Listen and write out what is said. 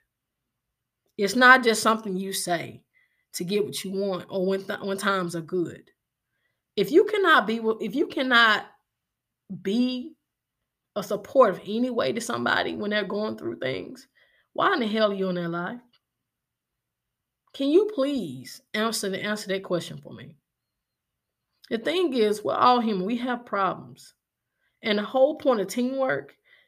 It's not just something you say to get what you want or when, th- when times are good. If you cannot be, if you cannot be a support of any way to somebody when they're going through things, why in the hell are you in their life? Can you please answer the answer that question for me? The thing is, we're all human, we have problems. And the whole point of teamwork